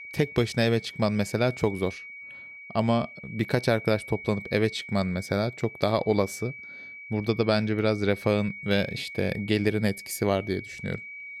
tek başına eve çıkman mesela çok zor. Ama birkaç arkadaş toplanıp eve çıkman mesela çok daha olası. Burada da bence biraz refahın ve işte gelirin etkisi var diye düşünüyorum.